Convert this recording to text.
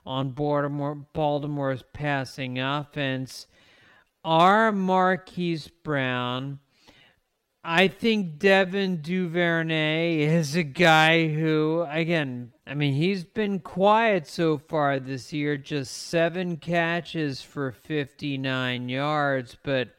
on Baltimore, Baltimore's passing offense, our Marquise Brown, I think Devin Duvernay is a guy who, again, I mean he's been quiet so far this year, just seven catches for fifty nine yards, but